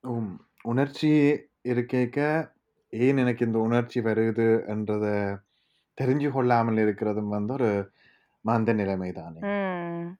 ஓம் உணர்ச்சி இருக்க ஏன் எனக்கு இந்த உணர்ச்சி வருதுன்றத தெரிஞ்சு கொள்ளாமல் இருக்கிறதும் வந்து ஒரு மந்த